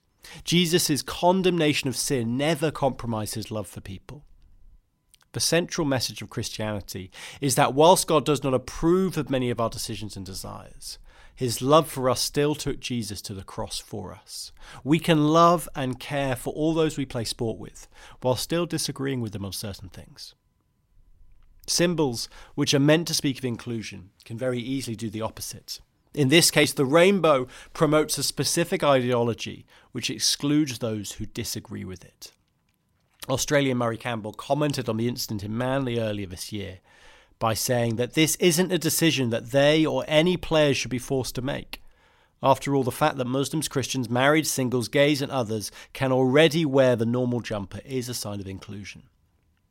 Jesus' condemnation of sin never compromised his love for people. The central message of Christianity is that whilst God does not approve of many of our decisions and desires, his love for us still took Jesus to the cross for us. We can love and care for all those we play sport with, while still disagreeing with them on certain things. Symbols, which are meant to speak of inclusion, can very easily do the opposite. In this case, the rainbow promotes a specific ideology which excludes those who disagree with it. Australian Murray Campbell commented on the incident in Manly earlier this year by saying that this isn't a decision that they or any players should be forced to make. After all, the fact that Muslims, Christians, married, singles, gays, and others can already wear the normal jumper is a sign of inclusion.